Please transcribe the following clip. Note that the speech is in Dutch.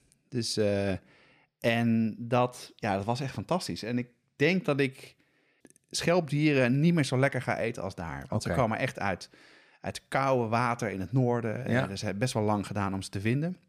Dus, uh, en dat, ja, dat was echt fantastisch. En ik denk dat ik schelpdieren niet meer zo lekker ga eten als daar. Want okay. ze komen echt uit, uit koude water in het noorden. Ja. Ja, dus het best wel lang gedaan om ze te vinden.